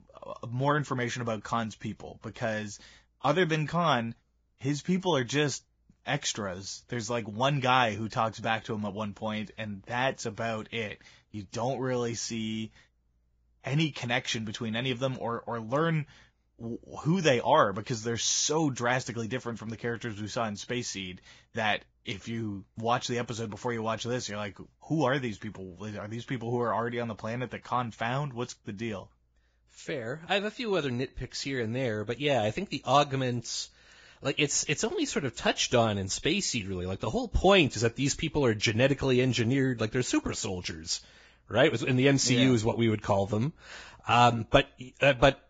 more information about Khan's people because other than Khan his people are just extras. There's like one guy who talks back to him at one point and that's about it. You don't really see any connection between any of them or or learn who they are because they're so drastically different from the characters we saw in Space Seed that if you watch the episode before you watch this you're like who are these people are these people who are already on the planet that confound what's the deal fair i have a few other nitpicks here and there but yeah i think the augments like it's it's only sort of touched on in space seed really like the whole point is that these people are genetically engineered like they're super soldiers Right, in the MCU yeah. is what we would call them, um, but uh, but